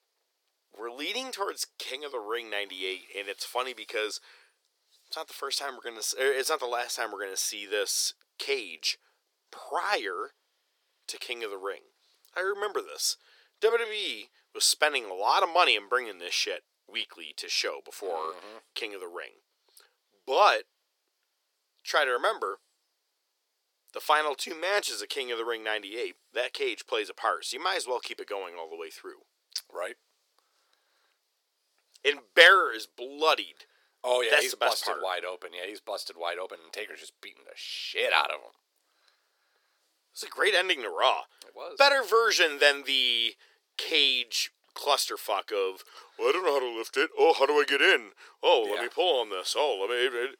we're leading towards King of the Ring '98, and it's funny because it's not the first time we're gonna—it's not the last time we're gonna see this cage prior to King of the Ring. I remember this; WWE was spending a lot of money in bringing this shit. Weekly to show before mm-hmm. King of the Ring. But try to remember the final two matches of King of the Ring 98, that cage plays a part, so you might as well keep it going all the way through. Right. And Bearer is bloodied. Oh, yeah, That's he's busted part. wide open. Yeah, he's busted wide open, and Taker's just beating the shit out of him. It's a great ending to Raw. It was. Better version than the cage. Clusterfuck of, well, I don't know how to lift it. Oh, how do I get in? Oh, yeah. let me pull on this. Oh, let me.